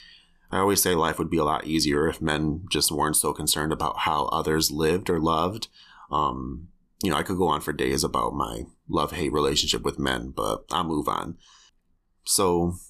i always say life would be a lot easier if men just weren't so concerned about how others lived or loved um, you know i could go on for days about my love hate relationship with men but i'll move on so